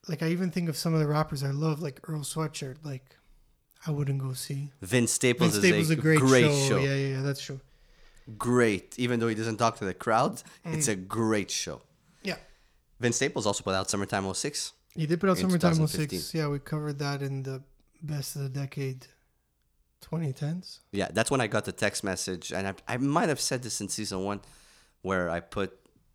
like I even think of some of the rappers I love, like Earl Sweatshirt. Like I wouldn't go see. Vince Staples, Vince is, Staples is a, a great, great show. show. Yeah, yeah, yeah that's true. Great, even though he doesn't talk to the crowd, it's a great show. Vince Staples also put out Summertime 06. He did put out Summertime 06. Yeah, we covered that in the best of the decade 2010s. Yeah, that's when I got the text message. And I i might have said this in season one where I put